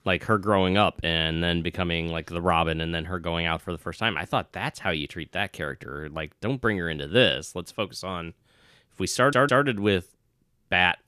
like her growing up and then becoming like the Robin and then her going out for the first time. I thought that's how you treat that character, like don't bring her into this. Let's focus on if we started with Bat